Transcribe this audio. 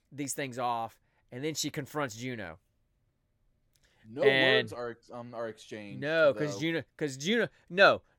these things off, and then she confronts Juno. No and words are, um, are exchanged. No, because Juno, cause Juno, no,